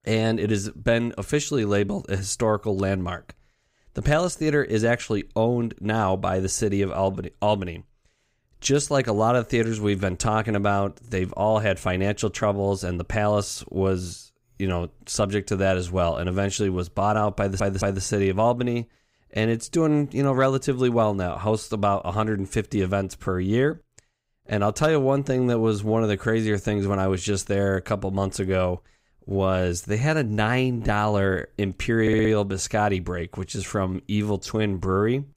and it has been officially labeled a historical landmark. The Palace Theater is actually owned now by the city of Albany. Albany just like a lot of the theaters we've been talking about they've all had financial troubles and the palace was you know subject to that as well and eventually was bought out by the city of albany and it's doing you know relatively well now it hosts about 150 events per year and i'll tell you one thing that was one of the crazier things when i was just there a couple months ago was they had a $9 imperial biscotti break which is from evil twin brewery